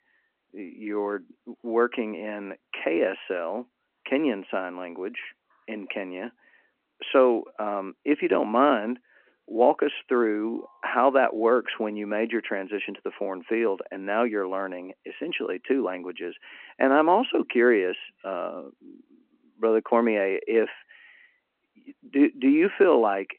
you're working in KSL, Kenyan sign language in Kenya so um, if you don't mind, walk us through how that works when you made your transition to the foreign field and now you're learning essentially two languages. and i'm also curious, uh, brother cormier, if do, do you feel like